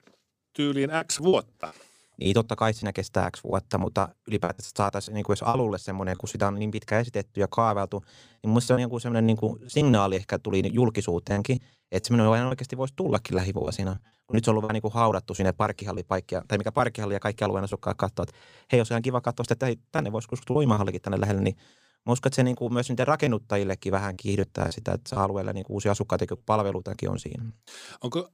tyyliin X vuotta niin totta kai siinä kestää X vuotta, mutta ylipäätänsä saataisiin niin kuin jos alulle semmoinen, kun sitä on niin pitkään esitetty ja kaaveltu, niin mun se on joku niin semmoinen niin kuin signaali ehkä tuli julkisuuteenkin, että semmoinen oikeasti voisi tullakin lähivuosina. Kun nyt se on ollut vähän niin kuin haudattu sinne parkkihallipaikkia, tai mikä parkkihalli ja kaikki alueen asukkaat katsovat, että hei, olisi ihan kiva katsoa että hei, tänne voisi kuskut luimahallikin tänne lähelle. niin mä se niin kuin myös niiden rakennuttajillekin vähän kiihdyttää sitä, että saa alueella niin uusi asukkaat, ja palvelutakin on siinä. Onko,